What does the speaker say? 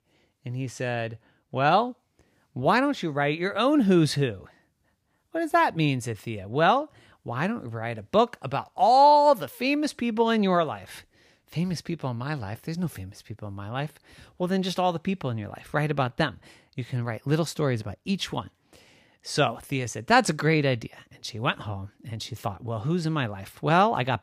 And he said, Well, why don't you write your own who's who? What does that mean, said Thea? Well, why don't you write a book about all the famous people in your life? Famous people in my life? There's no famous people in my life. Well, then just all the people in your life. Write about them. You can write little stories about each one. So Thea said, That's a great idea. And she went home and she thought, Well, who's in my life? Well, I got